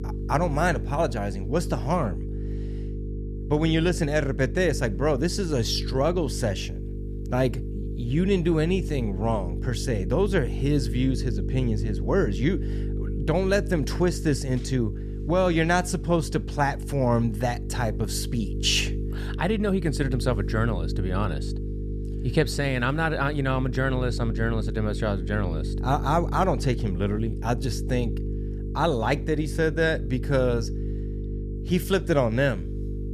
I don't mind apologizing. What's the harm? But when you listen to Repete, it's like, bro, this is a struggle session. Like you didn't do anything wrong per se. Those are his views, his opinions, his words. You don't let them twist this into. Well, you're not supposed to platform that type of speech. I didn't know he considered himself a journalist. To be honest, he kept saying, "I'm not. Uh, you know, I'm a journalist. I'm a journalist. I didn't I a demonstrator. Journalist. I, I, I don't take him literally. I just think I like that he said that because he flipped it on them,